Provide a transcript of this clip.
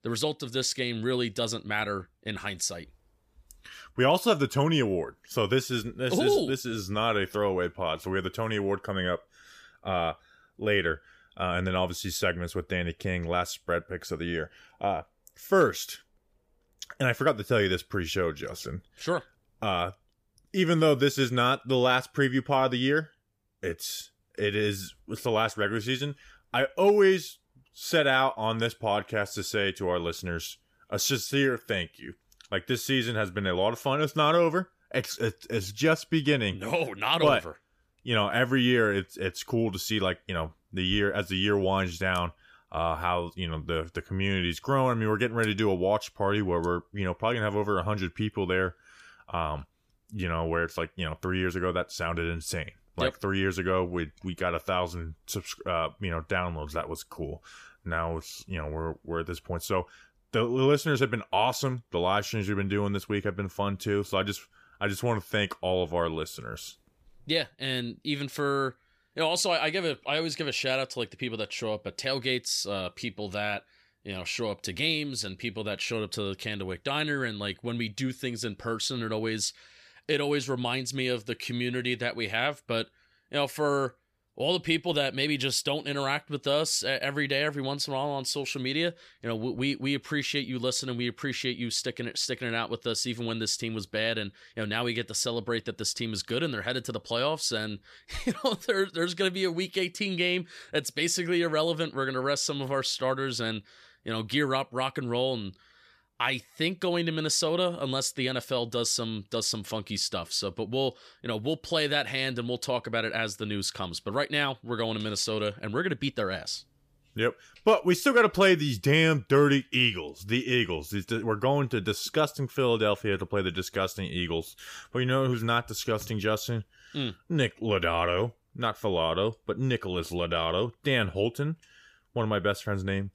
the result of this game really doesn't matter in hindsight we also have the Tony Award. So this is, this Ooh. is, this is not a throwaway pod. So we have the Tony Award coming up, uh, later. Uh, and then obviously segments with Danny King, last spread picks of the year. Uh, first, and I forgot to tell you this pre show, Justin. Sure. Uh, even though this is not the last preview pod of the year, it's, it is, it's the last regular season. I always set out on this podcast to say to our listeners a sincere thank you. Like this season has been a lot of fun. It's not over. It's, it's, it's just beginning. No, not but, over. You know, every year it's it's cool to see. Like you know, the year as the year winds down, uh, how you know the the community's grown. I mean, we're getting ready to do a watch party where we're you know probably gonna have over hundred people there. Um, you know, where it's like you know three years ago that sounded insane. Like yep. three years ago, we we got a thousand subs- uh, you know downloads. That was cool. Now it's you know we're we're at this point so. The listeners have been awesome. The live streams we've been doing this week have been fun too. So i just I just want to thank all of our listeners. Yeah, and even for you know, also I I give a I always give a shout out to like the people that show up at tailgates, uh, people that you know show up to games, and people that showed up to the Candlewick Diner. And like when we do things in person, it always it always reminds me of the community that we have. But you know for all the people that maybe just don't interact with us every day, every once in a while on social media, you know, we we appreciate you listening. We appreciate you sticking it sticking it out with us, even when this team was bad, and you know, now we get to celebrate that this team is good and they're headed to the playoffs. And you know, there's there's gonna be a week 18 game that's basically irrelevant. We're gonna rest some of our starters and you know, gear up, rock and roll, and. I think going to Minnesota unless the NFL does some does some funky stuff so but we'll you know, we'll play that hand and we'll talk about it as the news comes. But right now, we're going to Minnesota and we're going to beat their ass. Yep. But we still got to play these damn dirty Eagles, the Eagles. We're going to disgusting Philadelphia to play the disgusting Eagles. But you know who's not disgusting, Justin? Mm. Nick Ladato, not Philado, but Nicholas Ladato, Dan Holton, one of my best friend's name